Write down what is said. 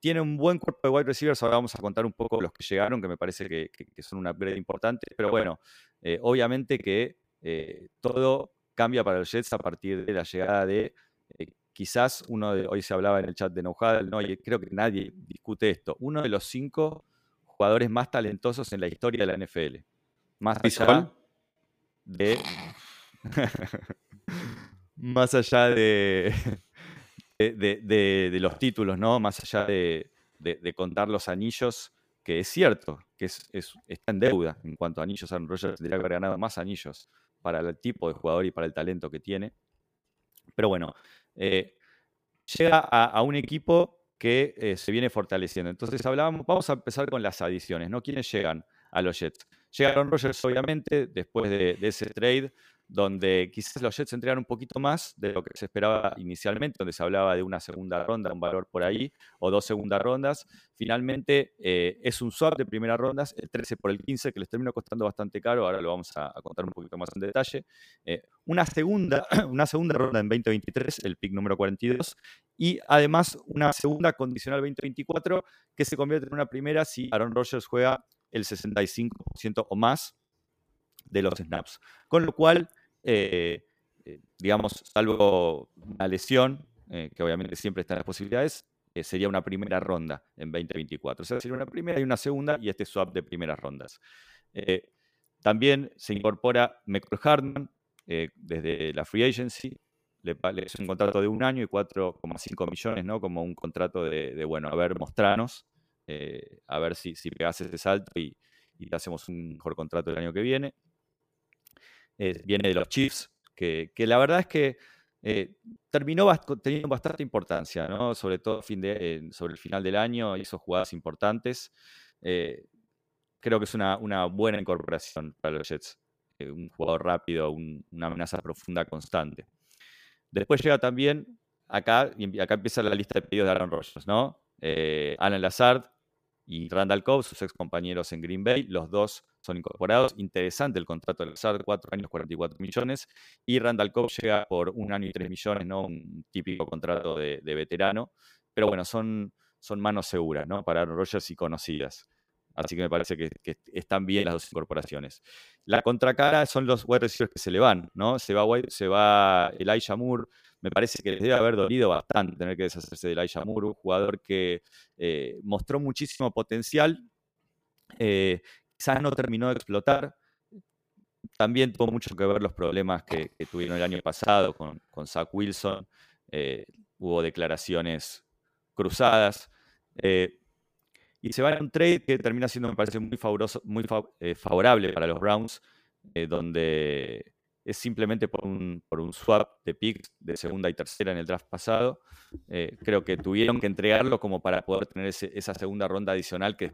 tiene un buen cuerpo de wide receivers. Ahora vamos a contar un poco los que llegaron, que me parece que, que, que son una upgrade importante, pero bueno, eh, obviamente que... Eh, todo cambia para los Jets a partir de la llegada de eh, quizás uno de, hoy se hablaba en el chat de No, Jaddle, ¿no? Y creo que nadie discute esto, uno de los cinco jugadores más talentosos en la historia de la NFL más allá call? de más allá de de, de, de, de los títulos, ¿no? más allá de, de, de contar los anillos que es cierto que es, es, está en deuda en cuanto a anillos Aaron Rodgers tendría que haber ganado más anillos para el tipo de jugador y para el talento que tiene, pero bueno eh, llega a, a un equipo que eh, se viene fortaleciendo. Entonces hablábamos, vamos a empezar con las adiciones, ¿no? Quienes llegan a los Jets llegaron Rodgers obviamente después de, de ese trade donde quizás los Jets entregaron un poquito más de lo que se esperaba inicialmente, donde se hablaba de una segunda ronda, un valor por ahí, o dos segundas rondas. Finalmente, eh, es un swap de primeras rondas, el 13 por el 15, que les terminó costando bastante caro, ahora lo vamos a, a contar un poquito más en detalle. Eh, una, segunda, una segunda ronda en 2023, el pick número 42, y además una segunda condicional 2024, que se convierte en una primera si Aaron Rodgers juega el 65% o más de los snaps. Con lo cual... Eh, digamos, salvo una lesión, eh, que obviamente siempre están las posibilidades, eh, sería una primera ronda en 2024. O sea, sería una primera y una segunda, y este swap de primeras rondas. Eh, también se incorpora McCall Hartman eh, desde la Free Agency. Le, le hace un contrato de un año y 4,5 millones, ¿no? como un contrato de, de: bueno, a ver, mostranos, eh, a ver si, si pegas ese salto y, y te hacemos un mejor contrato el año que viene. Eh, viene de los Chiefs, que, que la verdad es que eh, terminó bas- teniendo bastante importancia, ¿no? sobre todo a fin de, eh, sobre el final del año, hizo jugadas importantes. Eh, creo que es una, una buena incorporación para los Jets, eh, un jugador rápido, un, una amenaza profunda constante. Después llega también, acá y acá empieza la lista de pedidos de Aaron Rodgers, ¿no? eh, Alan Lazard. Y Randall Cobb, sus ex compañeros en Green Bay, los dos son incorporados. Interesante el contrato de la cuatro años, cuarenta y cuatro millones. Y Randall Cobb llega por un año y tres millones, ¿no? un típico contrato de, de veterano. Pero bueno, son, son manos seguras ¿no? para Rogers y conocidas. Así que me parece que, que están bien las dos incorporaciones. La contracara son los web receivers que se le van, ¿no? Se va, se va el Moore. Me parece que les debe haber dolido bastante tener que deshacerse del Moore, un jugador que eh, mostró muchísimo potencial. Eh, quizás no terminó de explotar. También tuvo mucho que ver los problemas que, que tuvieron el año pasado con, con Zach Wilson. Eh, hubo declaraciones cruzadas. Eh, y se va en un trade que termina siendo, me parece, muy, favoroso, muy fa- eh, favorable para los Browns, eh, donde es simplemente por un, por un swap de picks de segunda y tercera en el draft pasado. Eh, creo que tuvieron que entregarlo como para poder tener ese, esa segunda ronda adicional que